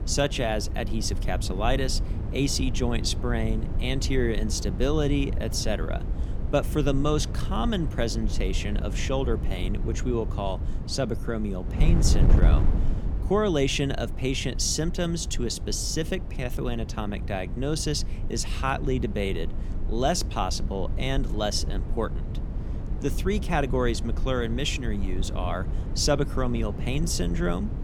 such as adhesive capsulitis, AC joint sprain, anterior instability, etc. But for the most common presentation of shoulder pain, which we will call subacromial pain syndrome, Correlation of patient symptoms to a specific pathoanatomic diagnosis is hotly debated, less possible, and less important. The three categories McClure and Mishner use are subacromial pain syndrome,